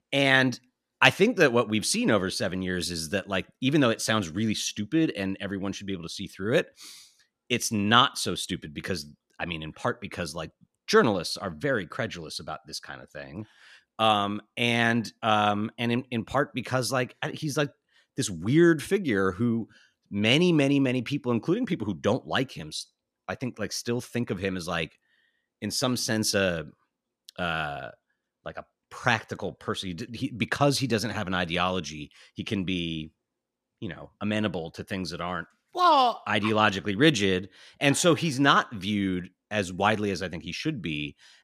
and i think that what we've seen over 7 years is that like even though it sounds really stupid and everyone should be able to see through it it's not so stupid because I mean in part because like journalists are very credulous about this kind of thing. Um and um and in, in part because like he's like this weird figure who many many many people including people who don't like him I think like still think of him as like in some sense a uh like a practical person he, because he doesn't have an ideology. He can be you know amenable to things that aren't well, ideologically rigid, and so he's not viewed as widely as I think he should be